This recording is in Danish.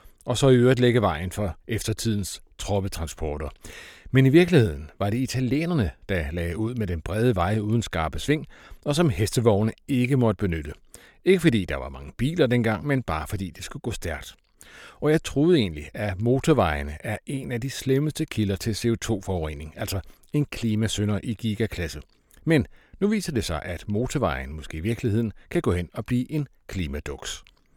og så i øvrigt lægge vejen for eftertidens troppetransporter. Men i virkeligheden var det italienerne, der lagde ud med den brede vej uden skarpe sving, og som hestevogne ikke måtte benytte. Ikke fordi der var mange biler dengang, men bare fordi det skulle gå stærkt. Og jeg troede egentlig, at motorvejene er en af de slemmeste kilder til CO2-forurening, altså en klimasønder i gigaklasse. Men nu viser det sig, at motorvejen måske i virkeligheden kan gå hen og blive en klimaduks.